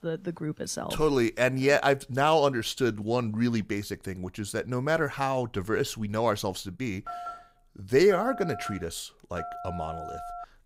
the, the group itself totally and yet i've now understood one really basic thing which is that no matter how diverse we know ourselves to be they are going to treat us like a monolith